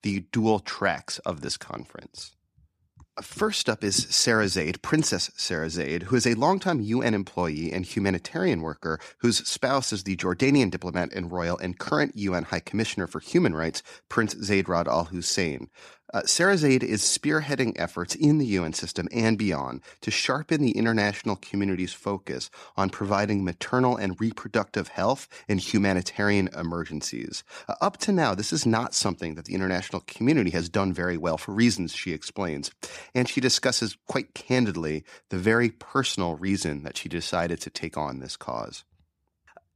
the dual tracks of this conference. First up is Sarah Zaid, Princess Sarah Zaid, who is a longtime u n employee and humanitarian worker whose spouse is the Jordanian diplomat and Royal and current UN High Commissioner for Human Rights Prince Rad al Hussein. Uh, Sarah's aid is spearheading efforts in the UN system and beyond to sharpen the international community's focus on providing maternal and reproductive health in humanitarian emergencies. Uh, up to now, this is not something that the international community has done very well for reasons she explains. And she discusses quite candidly the very personal reason that she decided to take on this cause.